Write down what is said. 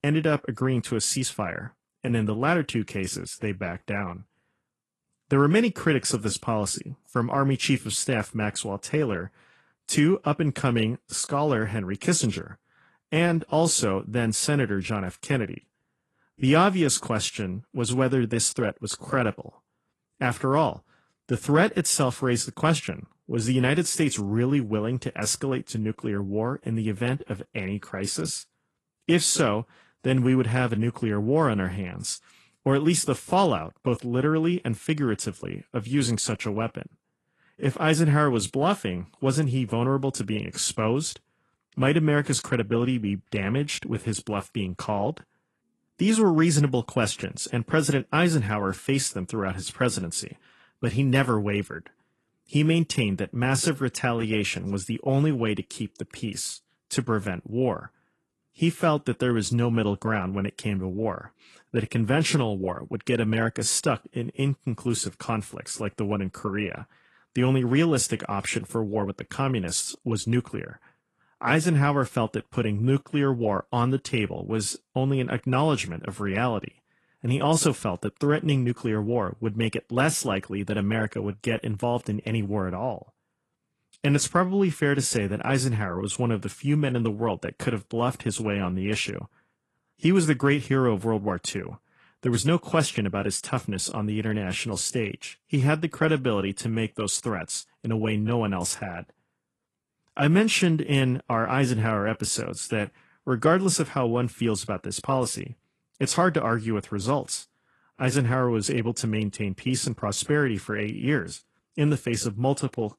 ended up agreeing to a ceasefire, and in the latter two cases, they backed down. There were many critics of this policy, from Army Chief of Staff Maxwell Taylor. To up and coming scholar Henry Kissinger, and also then Senator John F. Kennedy. The obvious question was whether this threat was credible. After all, the threat itself raised the question was the United States really willing to escalate to nuclear war in the event of any crisis? If so, then we would have a nuclear war on our hands, or at least the fallout, both literally and figuratively, of using such a weapon. If Eisenhower was bluffing, wasn't he vulnerable to being exposed? Might America's credibility be damaged with his bluff being called? These were reasonable questions, and President Eisenhower faced them throughout his presidency, but he never wavered. He maintained that massive retaliation was the only way to keep the peace, to prevent war. He felt that there was no middle ground when it came to war, that a conventional war would get America stuck in inconclusive conflicts like the one in Korea. The only realistic option for war with the Communists was nuclear. Eisenhower felt that putting nuclear war on the table was only an acknowledgment of reality, and he also felt that threatening nuclear war would make it less likely that America would get involved in any war at all. And it's probably fair to say that Eisenhower was one of the few men in the world that could have bluffed his way on the issue. He was the great hero of World War II. There was no question about his toughness on the international stage. He had the credibility to make those threats in a way no one else had. I mentioned in our Eisenhower episodes that, regardless of how one feels about this policy, it's hard to argue with results. Eisenhower was able to maintain peace and prosperity for eight years in the face of multiple